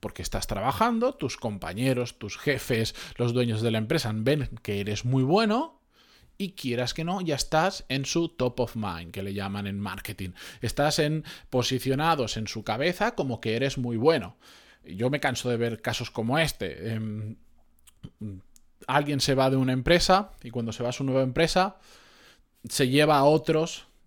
Porque estás trabajando, tus compañeros, tus jefes, los dueños de la empresa, ven que eres muy bueno y quieras que no, ya estás en su top of mind, que le llaman en marketing. Estás en posicionados en su cabeza como que eres muy bueno. Yo me canso de ver casos como este. Eh, Alguien se va de una empresa y cuando se va a su nueva empresa, se lleva a otros